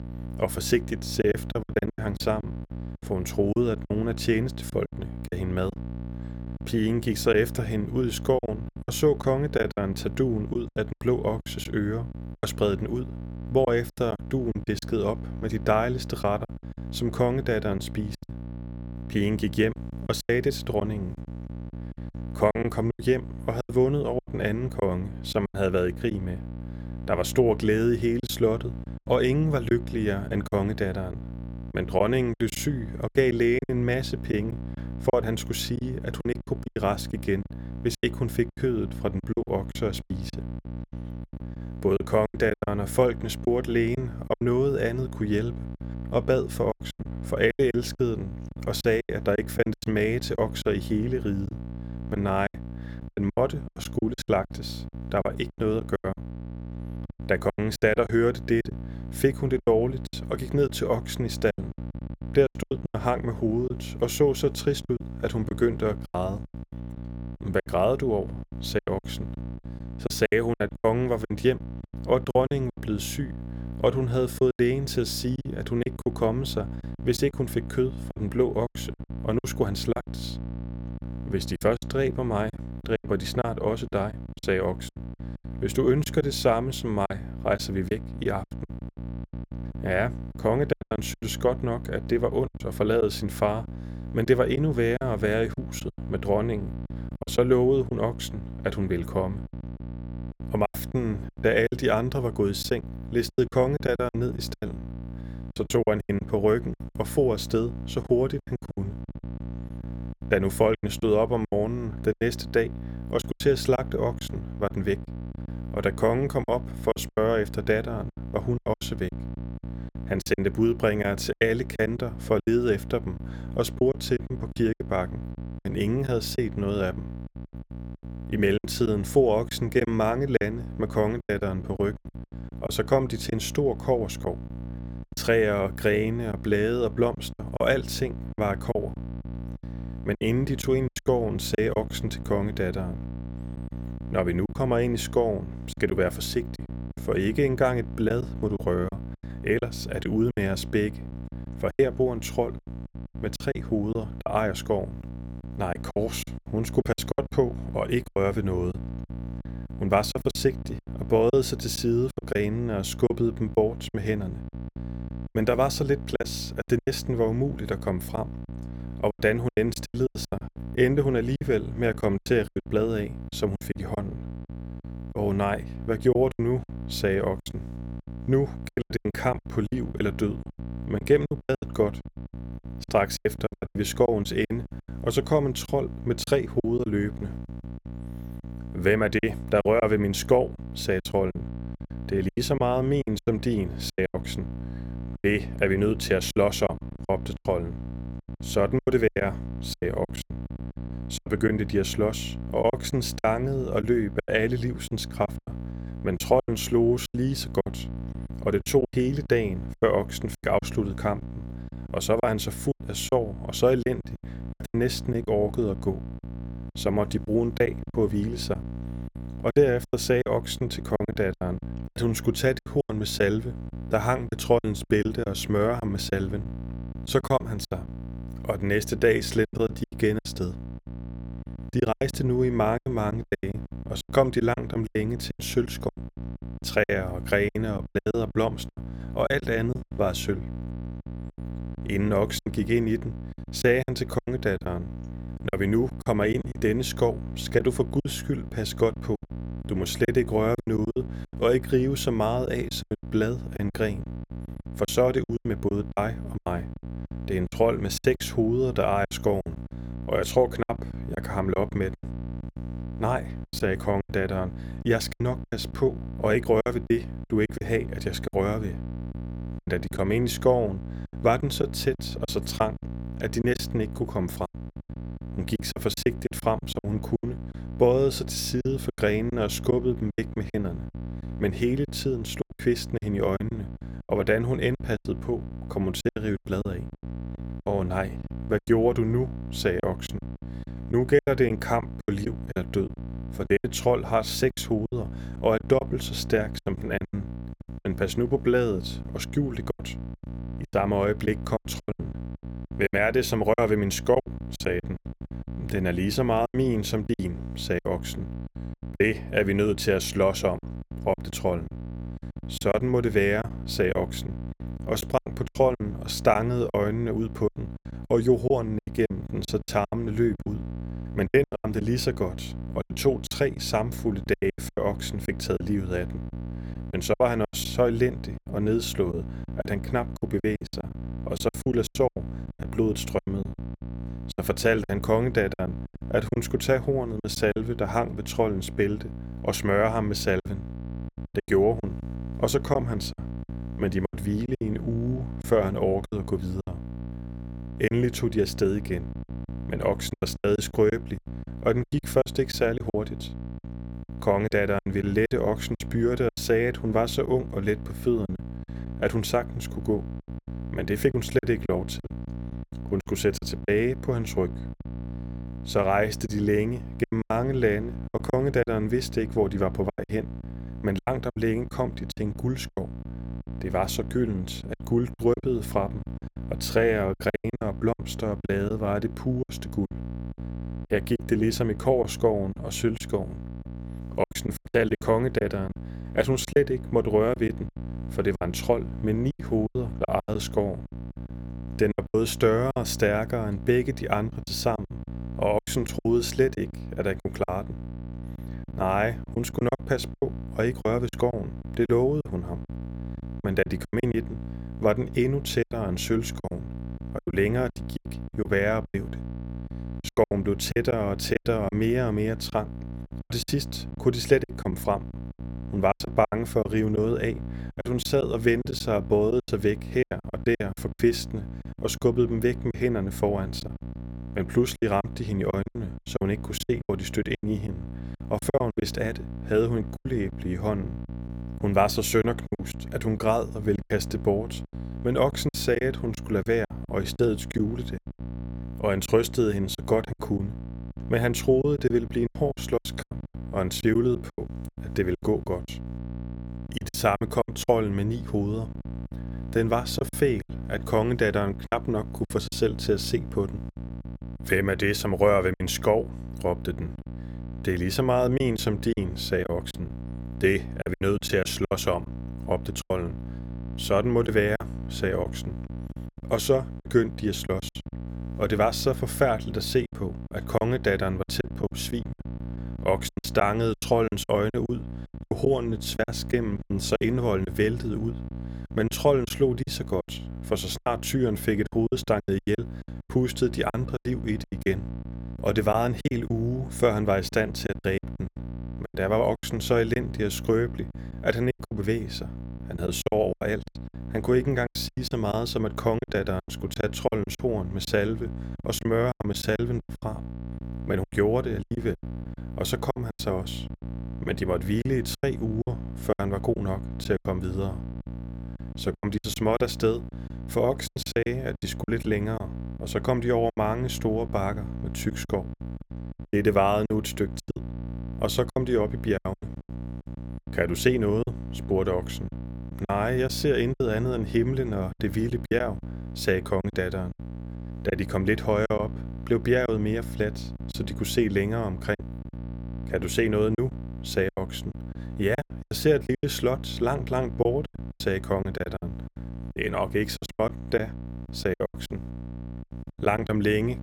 og forsigtigt se efter, hvordan det hang sammen, for hun troede, at nogen af tjenestefolkene gav hende mad. Pigen gik så efter hende ud i skoven og så kongedatteren tage duen ud af den blå okses øre og sprede den ud, hvorefter duen diskede op med de dejligste retter, som kongedatteren spiste. Pigen gik hjem og sagde det til dronningen. Kongen kom nu hjem og havde vundet over den anden konge, som man havde været i krig med. Der var stor glæde i hele slottet, og ingen var lykkeligere end kongedatteren. Men dronningen blev syg og gav lægen en masse penge, for at han skulle sige, at hun ikke kunne blive rask igen, hvis ikke hun fik kødet fra den blå okse at spise. Både kongedatteren og folkene spurgte lægen, om noget andet kunne hjælpe, og bad for oksen, for alle elskede den, og sagde, at der ikke fandtes mage til okser i hele riget. Men nej, den måtte og skulle slagtes. Der var ikke noget at gøre. Da kongens datter hørte dette, fik hun det dårligt og gik ned til oksen i stallen. Der stod den og hang med hovedet og så så trist ud, at hun begyndte at græde. Hvad græder du over? sagde oksen. Så sagde hun, at kongen var vendt hjem og dronningen var blevet syg, og at hun havde fået lægen til at sige, at hun ikke kunne komme sig, hvis ikke hun fik kød fra den blå okse, og nu skulle han slagtes. Hvis de først dræber mig, dræber de snart også dig, sagde oksen. Hvis du ønsker det samme som mig, rejser vi væk i aften. Ja, kongedatteren syntes godt nok, at det var ondt at forlade sin far, men det var endnu værre at være i huset med dronningen, og så lovede hun oksen, at hun ville komme. Om aftenen, da alle de andre var gået i seng, listede kongedatteren ned i stallen, så tog han hende på ryggen og for afsted så hurtigt han kunne. Da nu folkene stod op om morgenen den næste dag og skulle til at slagte oksen, var den væk, og da kongen kom op for at spørge efter datteren, var hun også væk. Han sendte budbringere til alle kanter for at lede efter dem og spurgte til dem på kirkebakken, men ingen havde set noget af dem. I mellemtiden for oksen gennem mange lande med kongedatteren på ryggen, og så kom de til en stor korskov. Træer og grene og blade og blomster og alting var af kår. Men inden de tog ind i skoven, sagde oksen til kongedatteren, Når vi nu kommer ind i skoven, skal du være forsigtig, for ikke engang et blad må du røre, ellers er det ude med os begge, for her bor en trold med tre hoveder, der ejer skoven. Nej, kors, hun skulle passe godt på og ikke røre ved noget. Hun var så forsigtig og bøjede sig til side for grenene og skubbede dem bort med hænderne. Men der var så lidt plads, at det næsten var umuligt at komme frem. Og hvordan hun end stillede sig, endte hun alligevel med at komme til at rive et blad af, som hun fik i hånden. Åh oh nej, hvad gjorde du nu? sagde oksen. Nu gælder det en kamp på liv eller død. Men gem nu bladet godt. Straks efter var de ved skovens ende og så kom en trold med tre hoveder løbende. Hvem er det, der rører ved min skov, sagde trolden. Det er lige så meget min som din, sagde oksen. Det er vi nødt til at slås om, råbte trolden. Sådan må det være, sagde oksen. Så begyndte de at slås, og oksen stangede og løb af alle livsens kræfter, men trolden sloges lige så godt, og det tog hele dagen, før oksen fik afsluttet kampen, og så var han så fuld af sorg og så elendig, at han næsten ikke orkede at gå. Så måtte de bruge en dag på at hvile sig. Og derefter sagde oksen til kongedatteren, at hun skulle tage det horn med salve, der hang ved trollens bælte og smøre ham med salven. Så kom han sig, og den næste dag slendrede de igen afsted. De rejste nu i mange, mange dage, og så kom de langt om længe til en sølvskov. Træer og grene og blade og blomster og alt andet var af sølv. Inden oksen gik ind i den, sagde han til kongedatteren: Når vi nu kommer ind i denne skov, skal du for Guds skyld passe godt på. Du må slet ikke røre ved noget, og ikke rive så meget af som et blad af en gren. For så er det ude med både dig og mig. Det er en trold med seks hoveder, der ejer skoven, og jeg tror knap, jeg kan hamle op med den. Nej, sagde kongedatteren, jeg skal nok passe på, og ikke røre ved det, du ikke vil have, at jeg skal røre ved. Men da de kom ind i skoven, var den så tæt og så trang, at de næsten ikke kunne komme frem. Hun gik så forsigtigt frem, som hun kunne, bøjede sig til side for grenene og skubbede dem væk med hænderne. Men hele tiden slog kvistene hen i øjnene, og hvordan hun indpassede på, kom hun til at rive et blad af. Åh oh, nej, hvad gjorde du nu, sagde oksen. Nu gælder det en kamp på liv eller død. For denne trold har seks hoveder og er dobbelt så stærk som den anden. Men pas nu på bladet og skjul det godt, i samme øjeblik kom trollen. Hvem er det, som rører ved min skov? sagde den. Den er lige så meget min som din, sagde oksen. Det er vi nødt til at slås om, råbte trolden. Sådan må det være, sagde oksen, og sprang på trollen og stangede øjnene ud på den, og jo hornene igennem den, så tarmene løb ud. Men den ramte lige så godt, og det tog tre samfulde dage, før oksen fik taget livet af den. Men så var han også så elendig og nedslået, at han knap kunne bevæge sig, og så fuld af sorg, at blodet strømmede. Så fortalte han kongedatteren, at hun skulle tage hornet med salve, der hang ved trollens bælte, og smøre ham med salven. Det gjorde hun, og så kom han sig, men de måtte hvile en uge, før han orkede at gå videre. Endelig tog de afsted igen, men oksen var stadig skrøbelig, og den gik først ikke særlig hurtigt, Kongedatteren ville lette oksen spyrte og sagde, at hun var så ung og let på fødderne, at hun sagtens kunne gå, men det fik hun slet ikke lov til. Hun skulle sætte sig tilbage på hans ryg. Så rejste de længe gennem mange lande, og kongedatteren vidste ikke, hvor de var på vej hen, men langt om længe kom de til en guldskov. Det var så gyldent, at guld dryppede fra dem, og træer og grene og blomster og blade var det pureste guld. Her gik det ligesom i korskoven og sølvskoven. Oksen fortalte kongedatteren, at hun slet ikke måtte røre ved den, for det var en trold med ni hoveder, der ejede skoven. Den var både større og stærkere end begge de andre til sammen, og oksen troede slet ikke, at han kunne klare den. Nej, hun skulle nok passe på og ikke røre ved skoven, det lovede hun ham. Men da de kom ind i den, var den endnu tættere end sølvskoven, og jo længere de gik, jo værre blev det. Skoven blev tættere og tættere og mere og mere trang og til sidst kunne de slet ikke komme frem. Hun var så bange for at rive noget af, at hun sad og vendte sig og bådede sig væk her og der for kvistene og skubbede dem væk med hænderne foran sig. Men pludselig ramte de hende i øjnene, så hun ikke kunne se, hvor de stødte ind i hende, og før hun vidste af det, havde hun et i hånden. Hun var så sønderknust, at hun græd og ville kaste det bort, men oksen sagde, at hun skulle lade være og i stedet skjule det, og han trøstede hende så godt han kunne. Men han troede, det ville blive en hård slåskamp, og han tvivlede på, at det ville gå godt. I det samme kom trollen med ni hoveder. Den var så fæl, at kongedatteren knap nok kunne få sig selv til at se på den. Hvem er det, som rører ved min skov? råbte den. Det er lige så meget min som din, sagde oksen. Det er vi nødt til at slås om, råbte trolden. Sådan må det være, sagde oksen. Og så begyndte de at slås. Og det var så forfærdeligt at se på, at kongedatteren var tæt på at besvime. Oksen stangede trollens øjne ud, jo hornene tværs gennem den så indvoldene væltede ud. Men trollen slog lige så godt, for så snart tyren fik et hovedstanget ihjel, pustede de andre liv i det igen. Og det var en hel uge, før han var i stand til at dræbe den. Men der var Oksen så elendig og skrøbelig, at han ikke kunne bevæge sig. Han havde sår over alt. Han kunne ikke engang sige så meget, som at kongedatteren skulle tage trollens horn med salve og smøre ham med salven derfra. Men hun gjorde det alligevel, og så kom han så også. Men de måtte hvile i tre uger, før han var god nok til at komme videre. Så kom de så småt afsted, for oksen sagde, at de skulle lidt længere, og så kom de over mange store bakker med tyk skov. Det varede nu et stykke tid, og så kom de op i bjergene. Kan du se noget? spurgte oksen, Nej, jeg ser intet andet end himlen og det vilde bjerg, sagde kongedatteren. Da de kom lidt højere op, blev bjerget mere fladt, så de kunne se længere omkring. Kan du se noget nu, sagde oksen. Ja, jeg ser et lille slot langt, langt borte, sagde kongedatteren. Det er nok ikke så småt, da, sagde oksen. Langt om længe